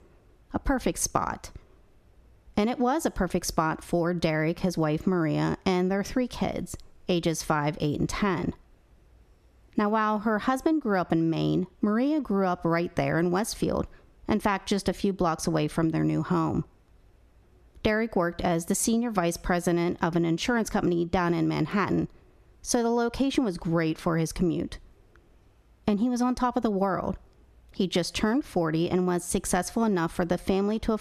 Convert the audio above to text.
A perfect spot. And it was a perfect spot for Derek, his wife Maria, and their three kids, ages 5, 8, and 10. Now, while her husband grew up in Maine, Maria grew up right there in Westfield, in fact, just a few blocks away from their new home. Derek worked as the senior vice president of an insurance company down in Manhattan, so the location was great for his commute. And he was on top of the world. He just turned 40 and was successful enough for the family to